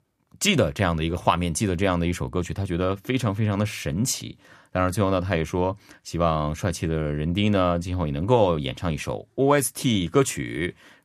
记得这样的一个画面，记得这样的一首歌曲，他觉得非常非常的神奇。 따라서, 쯔옹, 나 타이에이, 希望,帅气的人丁呢,今后也能够演唱一首,